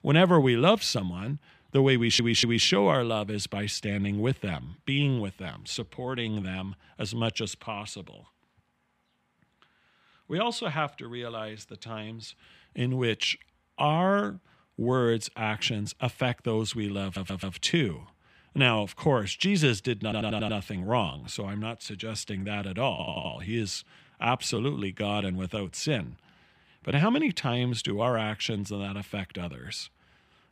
Whenever we love someone, the way we show our love is by standing with them being with them supporting them as much as possible we also have to realize the times in which our words actions affect those we love too now of course jesus did nothing wrong so i'm not suggesting that at all he is absolutely god and without sin but how many times do our actions and that affect others